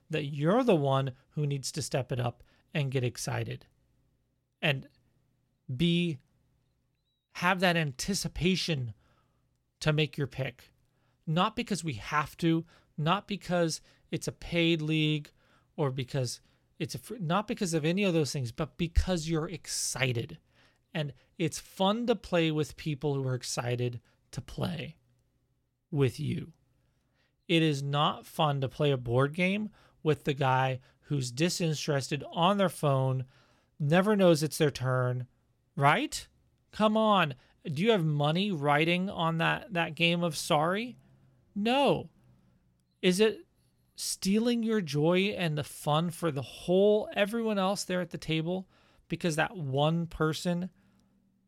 that you're the one who needs to step it up and get excited and be have that anticipation to make your pick not because we have to not because it's a paid league, or because it's a fr- not because of any of those things, but because you're excited, and it's fun to play with people who are excited to play with you. It is not fun to play a board game with the guy who's disinterested, on their phone, never knows it's their turn. Right? Come on. Do you have money writing on that that game of sorry? No is it stealing your joy and the fun for the whole everyone else there at the table because that one person